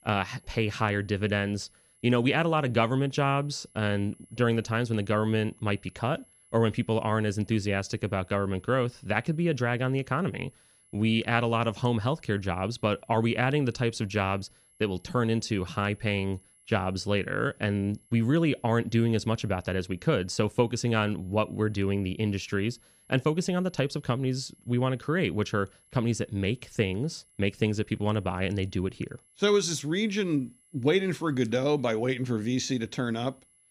uh, pay higher dividends. You know, we add a lot of government jobs, and during the times when the government might be cut or when people aren't as enthusiastic about government growth, that could be a drag on the economy. We add a lot of home healthcare jobs, but are we adding the types of jobs that will turn into high paying jobs later? And we really aren't doing as much about that as we could. So focusing on what we're doing, the industries, and focusing on the types of companies we want to create, which are companies that make things, make things that people want to buy, and they do it here. So is this region waiting for a Godot by waiting for VC to turn up?